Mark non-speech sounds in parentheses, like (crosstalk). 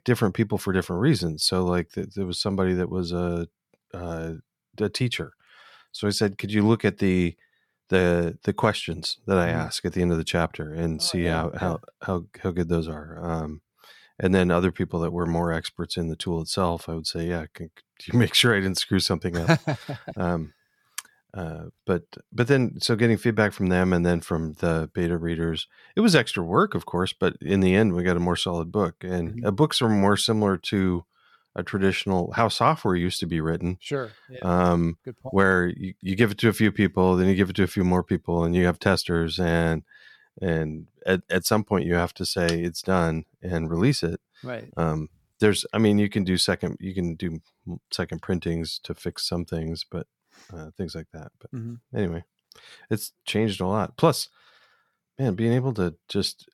different people for different reasons. So, like th- there was somebody that was a uh, the teacher, so I said, "Could you look at the the the questions that I ask at the end of the chapter and oh, see yeah. how, how how how good those are?" Um, and then other people that were more experts in the tool itself, I would say, "Yeah, can, can you make sure I didn't (laughs) screw something up?" Um, uh, but but then, so getting feedback from them and then from the beta readers, it was extra work, of course. But in the end, we got a more solid book, and mm-hmm. books are more similar to a traditional how software used to be written sure yeah. um Good point. where you, you give it to a few people then you give it to a few more people and you have testers and and at, at some point you have to say it's done and release it right um there's i mean you can do second you can do second printings to fix some things but uh, things like that but mm-hmm. anyway it's changed a lot plus Man, being able to just